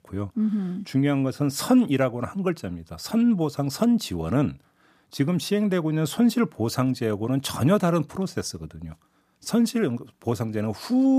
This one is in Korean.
음흠. 중요한 것은 선이라고는 한 글자입니다. 선 보상, 선 지원은 지금 시행되고 있는 손실 보상 제하고는 전혀 다른 프로세스거든요. 손실 보상 제는 후